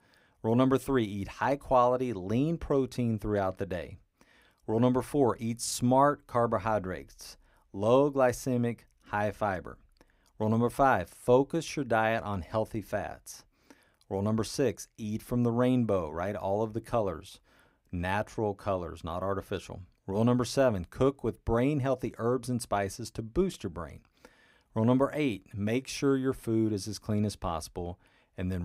Rule number three eat high quality lean protein throughout the day. Rule number four eat smart carbohydrates, low glycemic, high fiber. Rule number five focus your diet on healthy fats. Rule number six eat from the rainbow, right? All of the colors, natural colors, not artificial. Rule number seven, cook with brain healthy herbs and spices to boost your brain. Rule number eight, make sure your food is as clean as possible. And then,